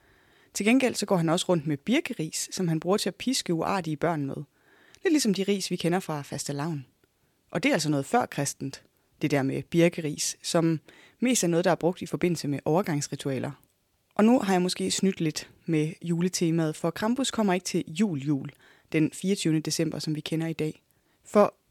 Til gengæld så går han også rundt med birkeris, som han bruger til at piske uartige børn med. Lidt ligesom de ris, vi kender fra fastelavn. Og det er altså noget før det der med birkeris, som mest er noget, der er brugt i forbindelse med overgangsritualer. Og nu har jeg måske snydt lidt med juletemaet, for Krampus kommer ikke til jul, den 24. december, som vi kender i dag. For